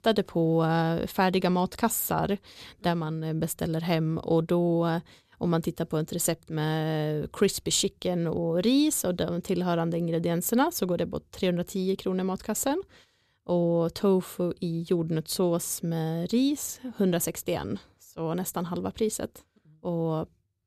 på färdiga matkassar där man beställer hem och då om man tittar på ett recept med Crispy Chicken och ris och de tillhörande ingredienserna så går det på 310 kronor i matkassen. Och tofu i jordnötssås med ris 161. Så nästan halva priset. Och